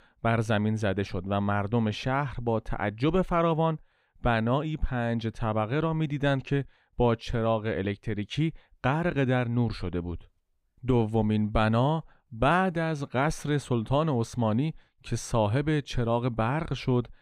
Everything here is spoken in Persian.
بر زمین زده شد و مردم شهر با تعجب فراوان بنایی پنج طبقه را می‌دیدند که با چراغ الکتریکی غرق در نور شده بود. دومین بنا بعد از قصر سلطان عثمانی که صاحب چراغ برق شد